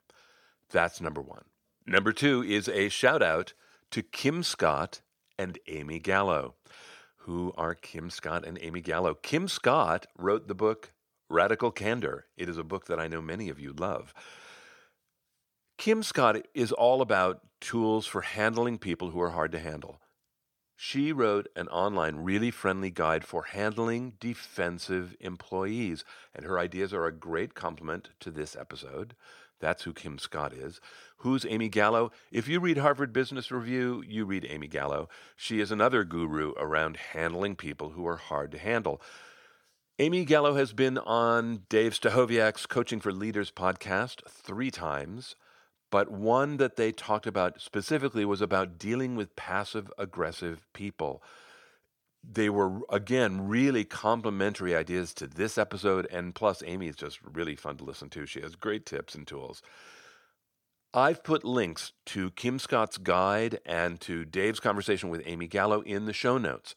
That's number one. Number two is a shout out to Kim Scott and Amy Gallo. Who are Kim Scott and Amy Gallo? Kim Scott wrote the book Radical Candor. It is a book that I know many of you love. Kim Scott is all about tools for handling people who are hard to handle. She wrote an online really friendly guide for handling defensive employees. And her ideas are a great compliment to this episode. That's who Kim Scott is. Who's Amy Gallo? If you read Harvard Business Review, you read Amy Gallo. She is another guru around handling people who are hard to handle. Amy Gallo has been on Dave Stahoviak's Coaching for Leaders podcast three times, but one that they talked about specifically was about dealing with passive aggressive people. They were again really complimentary ideas to this episode, and plus, Amy is just really fun to listen to. She has great tips and tools. I've put links to Kim Scott's guide and to Dave's conversation with Amy Gallo in the show notes.